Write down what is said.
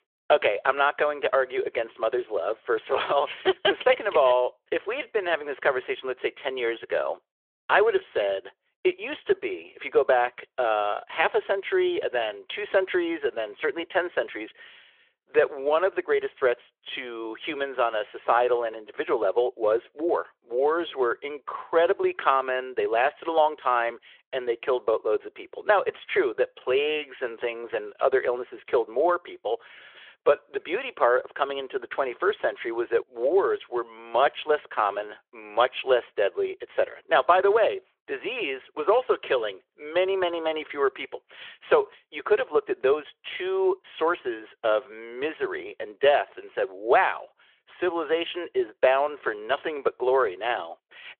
okay, i'm not going to argue against mother's love, first of all. but okay, second of good. all, if we'd been having this conversation, let's say 10 years ago, i would have said it used to be, if you go back uh, half a century and then two centuries and then certainly 10 centuries, that one of the greatest threats to humans on a societal and individual level was war. wars were incredibly common. they lasted a long time. and they killed boatloads of people. now, it's true that plagues and things and other illnesses killed more people. But the beauty part of coming into the 21st century was that wars were much less common, much less deadly, et cetera. Now, by the way, disease was also killing many, many, many fewer people. So you could have looked at those two sources of misery and death and said, wow, civilization is bound for nothing but glory now.